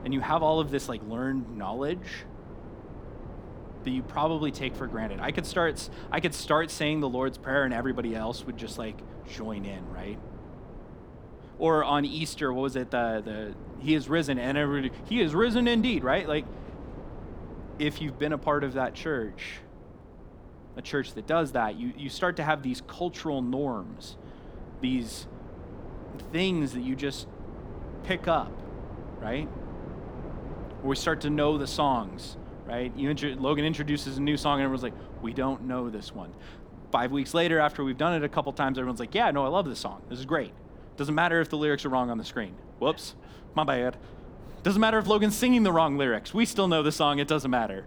and you have all of this like learned knowledge that you probably take for granted i could start, I could start saying the lord's prayer and everybody else would just like join in right or on Easter, what was it? The, the He is risen, and everybody, he is risen indeed, right? Like, if you've been a part of that church, a church that does that, you, you start to have these cultural norms, these things that you just pick up, right? Or we start to know the songs, right? You intro- Logan introduces a new song, and everyone's like, we don't know this one. Five weeks later, after we've done it a couple times, everyone's like, yeah, no, I love this song. This is great. Doesn't matter if the lyrics are wrong on the screen. Whoops, my bad. Doesn't matter if Logan's singing the wrong lyrics. We still know the song. It doesn't matter,